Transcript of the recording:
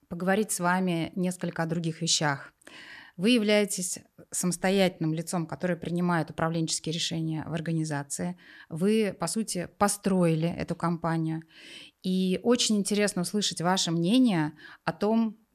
поговорить с вами несколько о других вещах. Вы являетесь самостоятельным лицом, который принимает управленческие решения в организации. Вы, по сути, построили эту компанию. И очень интересно услышать ваше мнение о том,